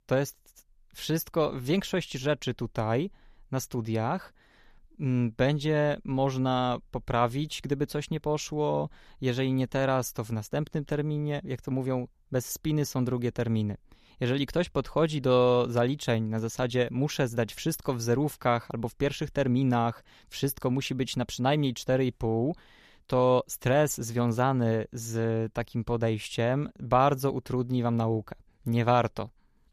To jest wszystko, większość rzeczy tutaj na studiach będzie można poprawić gdyby coś nie poszło jeżeli nie teraz to w następnym terminie jak to mówią bez spiny są drugie terminy jeżeli ktoś podchodzi do zaliczeń na zasadzie muszę zdać wszystko w zerówkach albo w pierwszych terminach wszystko musi być na przynajmniej 4.5 to stres związany z takim podejściem bardzo utrudni wam naukę nie warto